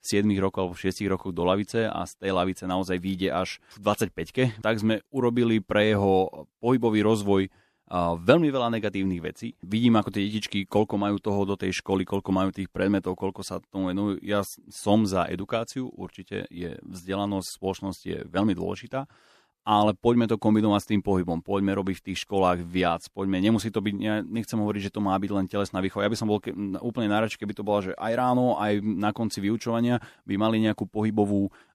7. rokov alebo v 6. rokoch do lavice a z tej lavice naozaj výjde až v 25. Tak sme urobili pre jeho pohybový rozvoj a veľmi veľa negatívnych vecí. Vidím, ako tie detičky, koľko majú toho do tej školy, koľko majú tých predmetov, koľko sa tomu venujú. Ja som za edukáciu, určite je vzdelanosť, spoločnosť je veľmi dôležitá ale poďme to kombinovať s tým pohybom. Poďme robiť v tých školách viac. Poďme, nemusí to byť, nechcem hovoriť, že to má byť len telesná výchova. Ja by som bol keď, úplne na keby to bola, že aj ráno, aj na konci vyučovania by mali nejakú pohybovú